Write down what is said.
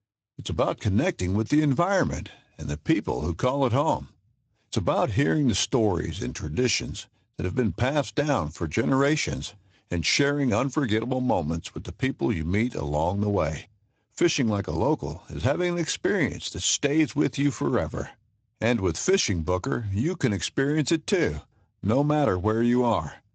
It's about connecting with the environment and the people who call it home. It's about hearing the stories and traditions that have been passed down for generations and sharing unforgettable moments with the people you meet along the way. Fishing like a local is having an experience that stays with you forever. And with Fishing Booker, you can experience it too, no matter where you are.